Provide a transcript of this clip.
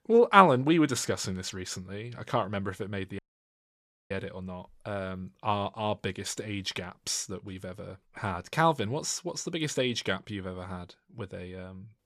Well, Alan, we were discussing this recently. I can't remember if it made the edit or not. Um, our, our biggest age gaps that we've ever had. Calvin, what's what's the biggest age gap you've ever had with a um